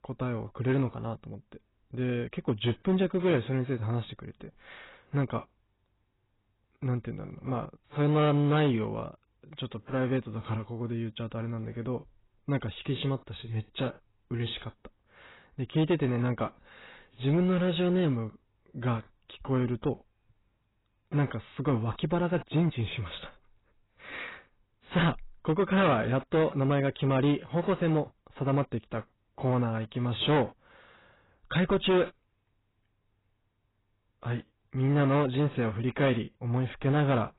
答えをくれるのかなと思って。で、結構10分弱ぐらいそれについて話してくれて。なんか、なんて言うんだろうな。まあ、そんな内容は、ちょっとプライベートだからここで言っちゃうとあれなんだけど、なんか引き締まったし、めっちゃ嬉しかった。で、聞いててね、なんか、自分のラジオネームが聞こえると、なんかすごい脇腹がジンジンしました。さあここからはやっと名前が決まり方向性も定まってきたコーナー行きましょう。解雇中。はい。みんなの人生を振り返り思いふけながら